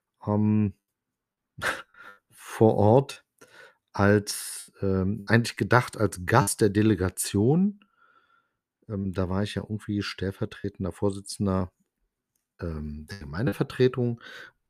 ähm, vor Ort als ähm, eigentlich gedacht als Gast der Delegation ähm, da war ich ja irgendwie stellvertretender Vorsitzender ähm, der Gemeindevertretung.